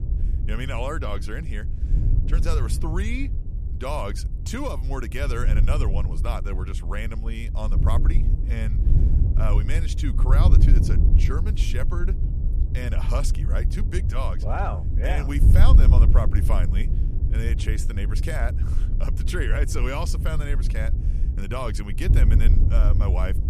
know what I mean? All our dogs are in here. Turns out there was three dogs. Two of them were together and another one was not. They were just randomly on the property. And. Uh, we managed to corral the two. It's a German Shepherd and a Husky, right? Two big dogs. Wow. Yeah. And we found them on the property finally, and they had chased the neighbor's cat up the tree, right? So we also found the neighbor's cat and the dogs, and we get them. And then uh, my wife